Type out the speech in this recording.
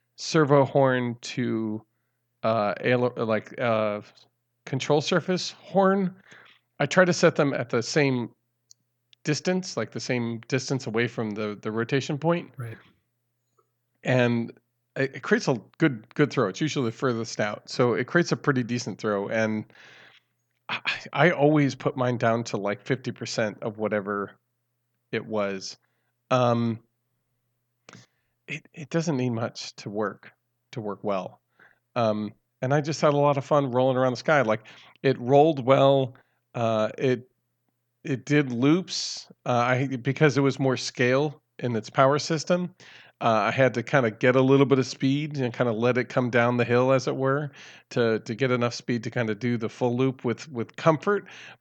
servo horn to, uh, like uh control surface horn i try to set them at the same distance like the same distance away from the the rotation point right and it, it creates a good good throw it's usually the furthest out so it creates a pretty decent throw and I, I always put mine down to like 50% of whatever it was um it, it doesn't need much to work to work well um and I just had a lot of fun rolling around the sky. Like it rolled well. Uh, it it did loops. Uh, I because it was more scale in its power system. Uh, I had to kind of get a little bit of speed and kind of let it come down the hill, as it were, to, to get enough speed to kind of do the full loop with with comfort.